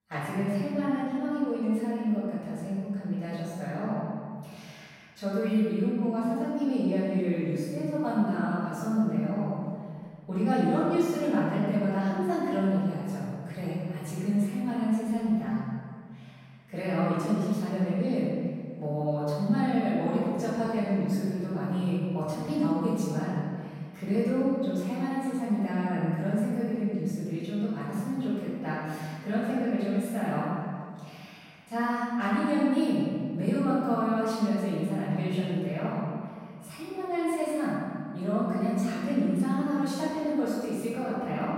아직은 살 만한 희망이 보이는 사이인 것 같아서 행복합니다. 하셨어요. 저도 이 미혼모와 사장님의 이야기를 뉴스에서 봤나 봤었는데요. 우리가 이런 뉴스를 만날 때마다 항상 그런 얘기 하죠. 그래, 아직은 살 만한 세상이다. 그래요. 2024년에는 뭐 정말 머리 복잡하게 하는 뉴스들도 많이 어차피 나오겠지만, 그래도 좀살 만한 세상이다라는 그런 생각이 든 뉴스들이 좀더 많았으면 좋겠다. 그런 생각을 좀 했어요. 자, 아니녀님, 매우 반가워요 하시면서 인사 남겨주셨는데요. 살 만한 세상, 이런 그냥 작은 인사 하나로 시작되는 걸 수도 있을 것 같아요.